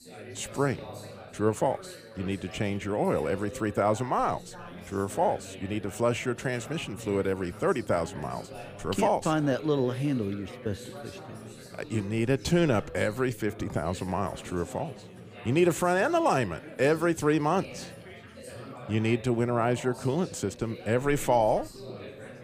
spring, true or false. You need to change your oil every 3,000 miles, true or false. You need to flush your transmission fluid every 30,000 miles, true or Can't false. Find that little handle you're supposed to push down. You need a tune-up every 50,000 miles, true or false? You need a front-end alignment every 3 months. You need to winterize your coolant system every fall.